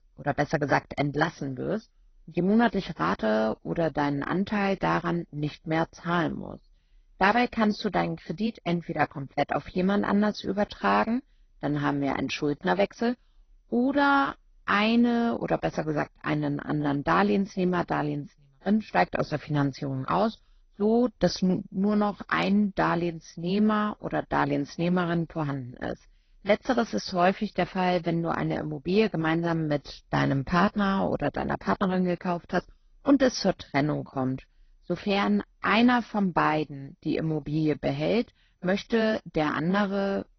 oder besser gesagt entlassen wirst und die monatliche Rate oder deinen Anteil daran nicht mehr zahlen musst. Dabei kannst du deinen Kredit entweder komplett auf jemand anders übertragen, dann haben wir einen Schuldnerwechsel oder eine oder besser gesagt einen anderen Darlehensnehmer, Darlehensnehmer steigt aus der Finanzierung aus so dass nur noch ein Darlehensnehmer oder Darlehensnehmerin vorhanden ist letzteres ist häufig der Fall wenn du eine Immobilie gemeinsam mit deinem Partner oder deiner Partnerin gekauft hast und es zur Trennung kommt sofern einer von beiden die Immobilie behält möchte der andere